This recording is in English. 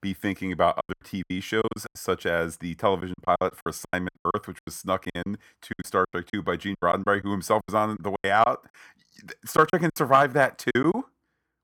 be thinking about other TV shows, such as the television pilot for Assignment Earth, which was snuck in to Star Trek 2 by Gene Roddenberry, who himself was on the way out? star trek can survive that too